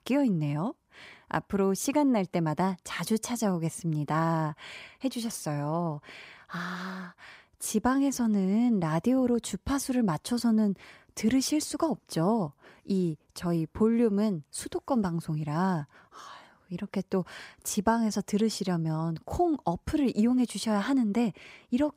있네요. 앞으로 시간 날 때마다 자주 찾아오겠습니다. 해주셨어요. 아, 지방에서는 라디오로 주파수를 맞춰서는 들으실 수가 없죠. 이 저희 볼륨은 수도권 방송이라 아, 이렇게 또 지방에서 들으시려면 콩 어플을 이용해 주셔야 하는데